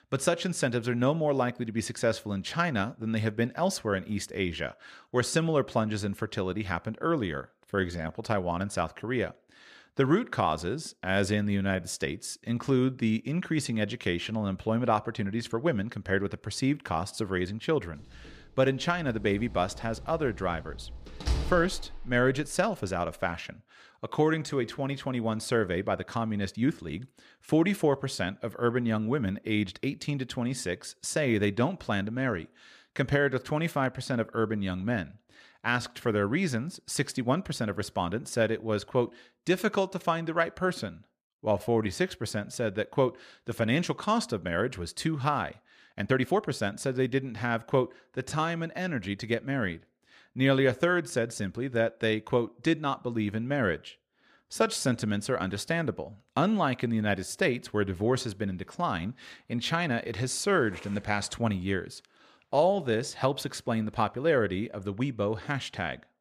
But such incentives are no more likely to be successful in China than they have been elsewhere in East Asia, where similar plunges in fertility happened earlier, for example, Taiwan and South Korea. The root causes, as in the United States, include the increasing educational and employment opportunities for women compared with the perceived costs of raising children but in china the baby bust has other drivers first marriage itself is out of fashion according to a 2021 survey by the communist youth league 44% of urban young women aged 18 to 26 say they don't plan to marry compared to 25% of urban young men asked for their reasons 61% of respondents said it was quote difficult to find the right person while 46% said that, quote, the financial cost of marriage was too high. And 34% said they didn't have, quote, the time and energy to get married. Nearly a third said simply that they, quote, did not believe in marriage. Such sentiments are understandable. Unlike in the United States, where divorce has been in decline, in China it has surged in the past 20 years. All this helps explain the popularity of the Weibo hashtag,